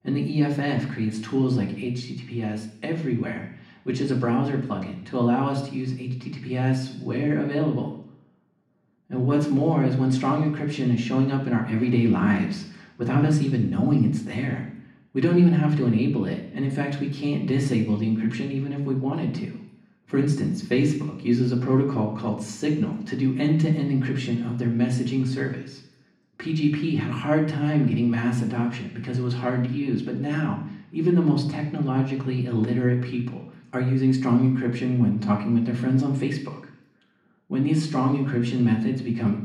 And the EFF creates tools like HTTPS Everywhere, which is a browser plugin to allow us to use HTTPS where available. And what's more is when strong encryption is showing up in our everyday lives without us even knowing it's there. We don't even have to enable it. And in fact, we can't disable the encryption even if we wanted to. For instance, Facebook uses a protocol called Signal to do end to end encryption of their messaging service. PGP had a hard time getting mass adoption because it was hard to use. But now, even the most technologically illiterate people are using strong encryption when talking with their friends on Facebook. When these strong encryption methods become